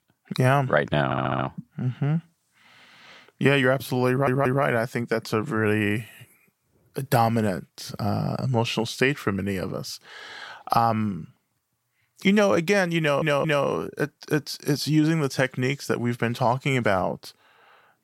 yeah right now mm-hmm. yeah you're absolutely right i think that's a really dominant uh, emotional state for many of us um you know again you know it, it's it's using the techniques that we've been talking about